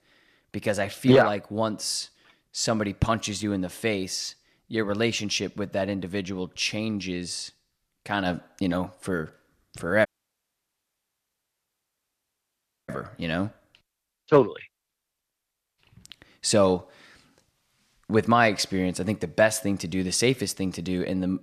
because i feel yeah. like once somebody punches you in the face your relationship with that individual changes Kind of, you know, for forever, you know, totally. So, with my experience, I think the best thing to do, the safest thing to do, and the